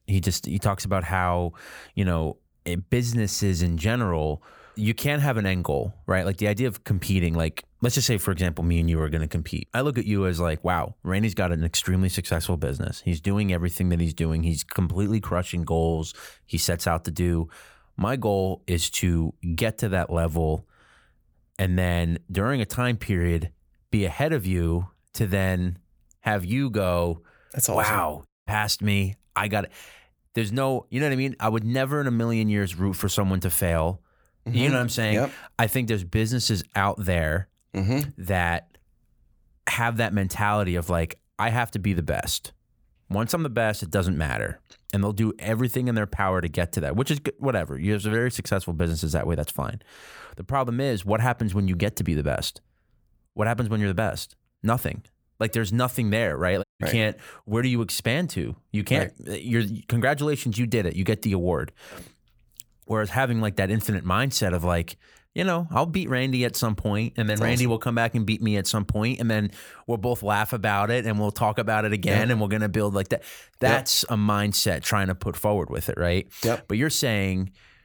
He just, he talks about how, you know, in businesses in general, you can't have an end goal right like the idea of competing like let's just say for example me and you are going to compete i look at you as like wow randy's got an extremely successful business he's doing everything that he's doing he's completely crushing goals he sets out to do my goal is to get to that level and then during a time period be ahead of you to then have you go that's all awesome. wow passed me i got it. there's no you know what i mean i would never in a million years root for someone to fail you know what I'm saying? Yep. I think there's businesses out there mm-hmm. that have that mentality of like, I have to be the best. Once I'm the best, it doesn't matter. And they'll do everything in their power to get to that, which is good, whatever. You have very successful businesses that way, that's fine. The problem is what happens when you get to be the best? What happens when you're the best? Nothing. Like there's nothing there, right? Like you right. can't, where do you expand to? You can't right. you congratulations, you did it. You get the award whereas having like that infinite mindset of like, you know, I'll beat Randy at some point and then That's Randy awesome. will come back and beat me at some point and then we'll both laugh about it and we'll talk about it again yep. and we're going to build like that. That's yep. a mindset trying to put forward with it, right? Yep. But you're saying